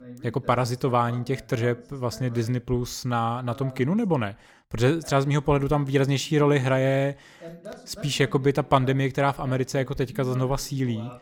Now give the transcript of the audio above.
jako parazitování těch tržeb vlastně Disney Plus na, na tom kinu nebo ne? Protože třeba z mého pohledu tam výraznější roli hraje spíš jako by ta pandemie, která v Americe jako teďka znova sílí.